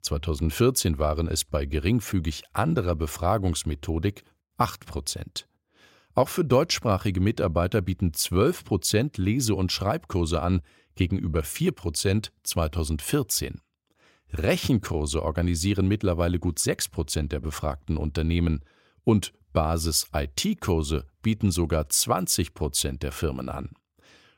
2014 waren es bei geringfügig anderer Befragungsmethodik 8%. Auch für deutschsprachige Mitarbeiter bieten 12% Lese- und Schreibkurse an, gegenüber 4% 2014. Rechenkurse organisieren mittlerweile gut 6% der befragten Unternehmen und Basis-IT-Kurse bieten sogar 20% der Firmen an.